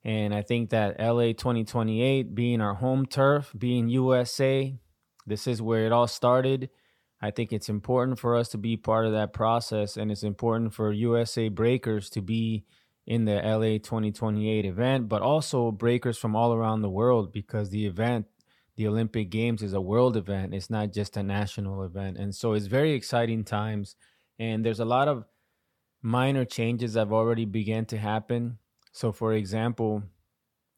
And I think that LA 2028, being our home turf, being USA, this is where it all started. I think it's important for us to be part of that process, and it's important for USA breakers to be in the LA 2028 event, but also breakers from all around the world because the event. The Olympic Games is a world event, it's not just a national event. And so it's very exciting times and there's a lot of minor changes that've already began to happen. So for example,